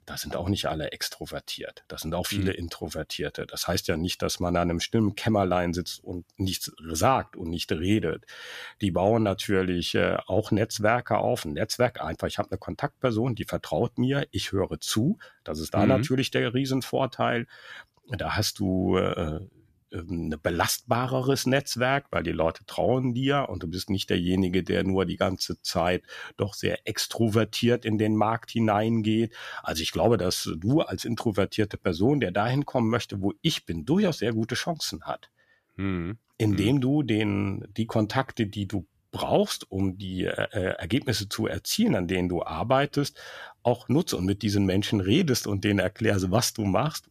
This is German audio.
da sind auch nicht alle extrovertiert. Das sind auch viele hm. Introvertierte. Das heißt ja nicht, dass man an einem stillen Kämmerlein sitzt und nichts sagt und nicht redet. Die bauen natürlich äh, auch Netzwerke auf. Ein Netzwerk einfach. Ich habe eine Kontaktperson, die vertraut mir. Ich höre zu. Das ist da hm. natürlich der Riesenvorteil. Da hast du äh, ein belastbareres Netzwerk, weil die Leute trauen dir und du bist nicht derjenige, der nur die ganze Zeit doch sehr extrovertiert in den Markt hineingeht. Also ich glaube, dass du als introvertierte Person, der dahin kommen möchte, wo ich bin, durchaus sehr gute Chancen hat, hm. indem du den die Kontakte, die du brauchst, um die äh, Ergebnisse zu erzielen, an denen du arbeitest, auch nutzt und mit diesen Menschen redest und denen erklärst, was du machst